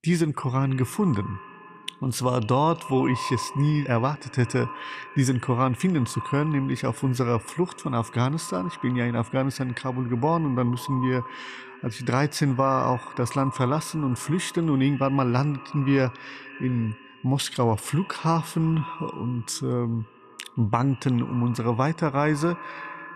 diesen Koran gefunden und zwar dort, wo ich es nie erwartet hätte, diesen Koran finden zu können, nämlich auf unserer Flucht von Afghanistan. Ich bin ja in Afghanistan in Kabul geboren und dann müssen wir, als ich 13 war, auch das Land verlassen und flüchten und irgendwann mal landeten wir in Moskauer Flughafen und ähm, Bankten um unsere Weiterreise.